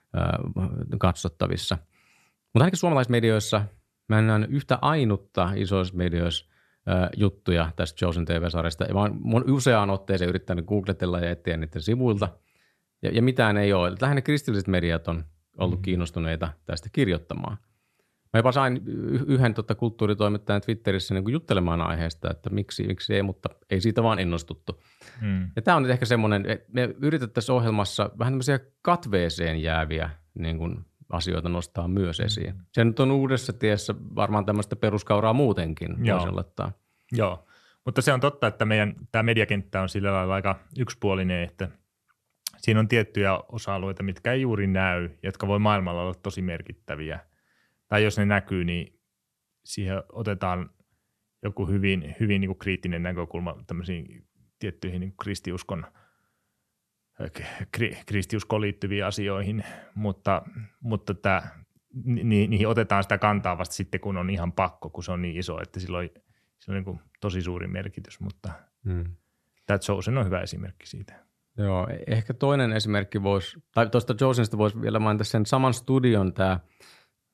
äh, katsottavissa. Mutta ainakin suomalaisissa medioissa, mä en näe yhtä ainutta isoissa medioissa äh, juttuja tästä Chosen TV-sarjasta. Mä oon useaan otteeseen yrittänyt googletella ja etsiä niiden sivuilta, ja, ja mitään ei ole. tähän ne kristilliset mediat on ollut mm-hmm. kiinnostuneita tästä kirjoittamaan. Mä jopa sain yhden tuota kulttuuritoimittajan Twitterissä niin juttelemaan aiheesta, että miksi miksi ei, mutta ei siitä vaan ennustuttu. Hmm. Tämä on nyt ehkä semmoinen, että me yritetään tässä ohjelmassa vähän tämmöisiä katveeseen jääviä niin kuin asioita nostaa myös esiin. Hmm. Se nyt on uudessa tiessä varmaan tämmöistä peruskauraa muutenkin. Joo. Joo, mutta se on totta, että meidän tämä mediakenttä on sillä lailla aika yksipuolinen. Että siinä on tiettyjä osa-alueita, mitkä ei juuri näy, jotka voi maailmalla olla tosi merkittäviä. Tai jos ne näkyy, niin siihen otetaan joku hyvin, hyvin niin kuin kriittinen näkökulma tämmöisiin tiettyihin niin kristiuskon, oikein, kristiuskoon liittyviin asioihin, mutta, mutta tämä, ni, ni, niihin otetaan sitä kantaa vasta sitten, kun on ihan pakko, kun se on niin iso, että sillä on, sillä on niin kuin tosi suuri merkitys. Mutta hmm. That's se on hyvä esimerkki siitä. Joo, ehkä toinen esimerkki voisi, tai tuosta Ocenista voisi vielä mainita sen saman studion tämä.